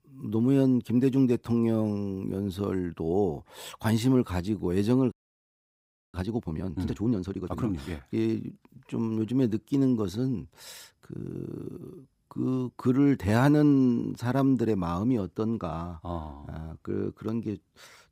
노무현 김대중 대통령 연설도 관심을 가지고 애정을 가지고 보면 진짜 음. 좋은 연설이거든요. 아, 그럼요. 예. 이좀 요즘에 느끼는 것은 그그 그를 대하는 사람들의 마음이 어떤가, 어. 아, 그, 그런